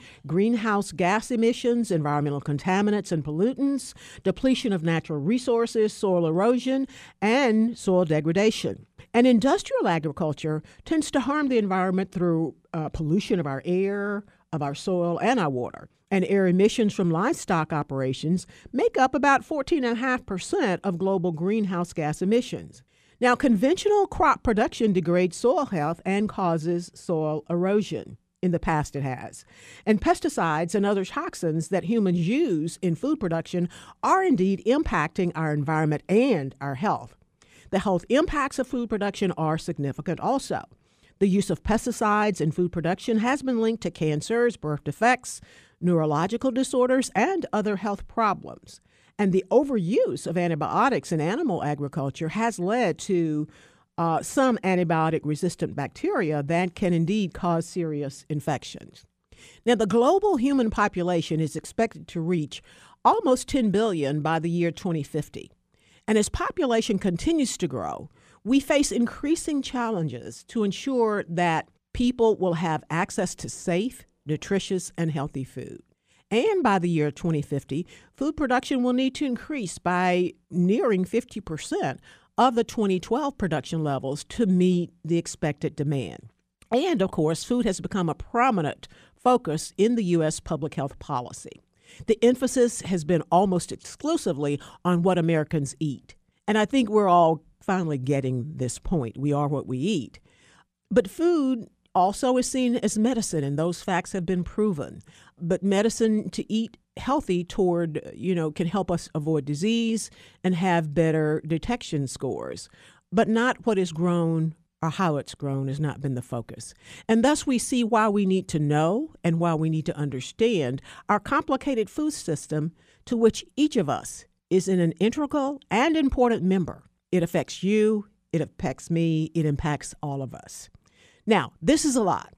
greenhouse gas emissions, environmental contaminants and pollutants, depletion of natural resources, soil erosion, and soil degradation. And industrial agriculture tends to harm the environment through uh, pollution of our air, of our soil, and our water. And air emissions from livestock operations make up about 14.5% of global greenhouse gas emissions. Now, conventional crop production degrades soil health and causes soil erosion. In the past, it has. And pesticides and other toxins that humans use in food production are indeed impacting our environment and our health. The health impacts of food production are significant also. The use of pesticides in food production has been linked to cancers, birth defects, Neurological disorders and other health problems. And the overuse of antibiotics in animal agriculture has led to uh, some antibiotic resistant bacteria that can indeed cause serious infections. Now, the global human population is expected to reach almost 10 billion by the year 2050. And as population continues to grow, we face increasing challenges to ensure that people will have access to safe, Nutritious and healthy food. And by the year 2050, food production will need to increase by nearing 50% of the 2012 production levels to meet the expected demand. And of course, food has become a prominent focus in the U.S. public health policy. The emphasis has been almost exclusively on what Americans eat. And I think we're all finally getting this point. We are what we eat. But food, also is seen as medicine and those facts have been proven but medicine to eat healthy toward you know can help us avoid disease and have better detection scores but not what is grown or how it's grown has not been the focus and thus we see why we need to know and why we need to understand our complicated food system to which each of us is in an integral and important member it affects you it affects me it impacts all of us now, this is a lot,